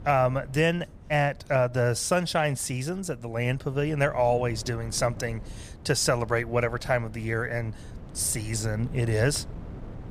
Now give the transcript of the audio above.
Um, then at uh, the Sunshine Seasons at the Land Pavilion, they're always doing something to celebrate whatever time of the year and season it is.